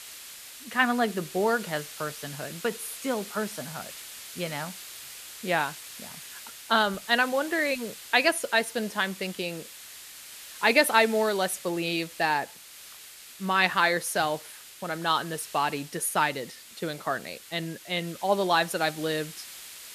kind of like the borg has personhood but still personhood you know yeah yeah um and i'm wondering i guess i spend time thinking i guess i more or less believe that my higher self when i'm not in this body decided to incarnate and and all the lives that i've lived